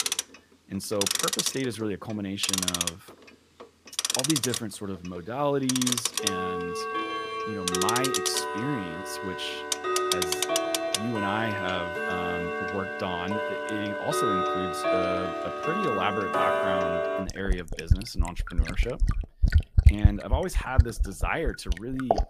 and so purpose state is really a culmination of all these different sort of modalities and you know my experience which as you and I have um, worked on. It also includes a, a pretty elaborate background in the area of business and entrepreneurship, and I've always had this desire to really